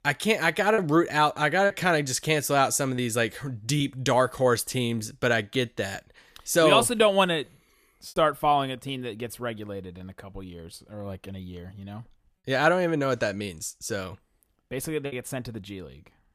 I can't I gotta root out I gotta kinda just cancel out some of these like deep dark horse teams, but I get that. So We also don't want to start following a team that gets regulated in a couple years or like in a year, you know? Yeah, I don't even know what that means. So basically they get sent to the G League.